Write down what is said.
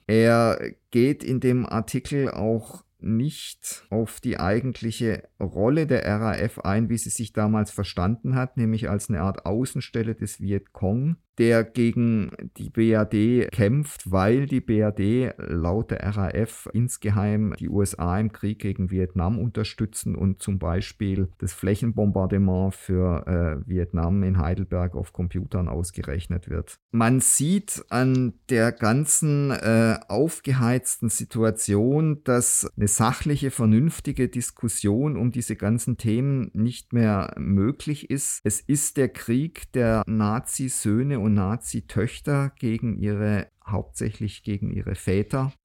Er geht in dem Artikel auch nicht auf die eigentliche Rolle der RAF ein wie sie sich damals verstanden hat nämlich als eine Art Außenstelle des Cong der gegen die BRD kämpft, weil die BRD laut der RAF insgeheim die USA im Krieg gegen Vietnam unterstützen und zum Beispiel das Flächenbombardement für äh, Vietnam in Heidelberg auf Computern ausgerechnet wird. Man sieht an der ganzen äh, aufgeheizten Situation, dass eine sachliche, vernünftige Diskussion um diese ganzen Themen nicht mehr möglich ist. Es ist der Krieg der Nazi-Söhne, Nazi-Töchter gegen ihre, hauptsächlich gegen ihre Väter.